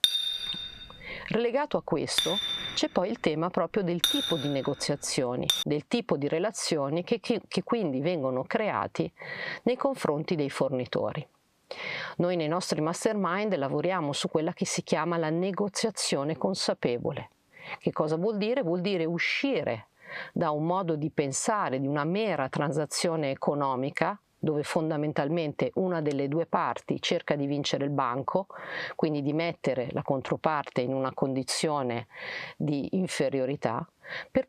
Relegato a questo c'è poi il tema proprio del tipo di negoziazioni, del tipo di relazioni che, che quindi vengono creati nei confronti dei fornitori. Noi nei nostri mastermind lavoriamo su quella che si chiama la negoziazione consapevole. Che cosa vuol dire? Vuol dire uscire da un modo di pensare di una mera transazione economica, dove fondamentalmente una delle due parti cerca di vincere il banco, quindi di mettere la controparte in una condizione di inferiorità, per